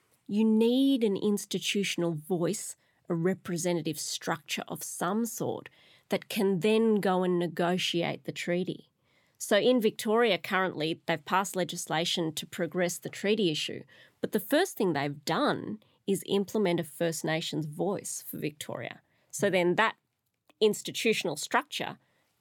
you need an institutional voice, a representative structure of some sort. That can then go and negotiate the treaty. So, in Victoria currently, they've passed legislation to progress the treaty issue. But the first thing they've done is implement a First Nations voice for Victoria. So, then that institutional structure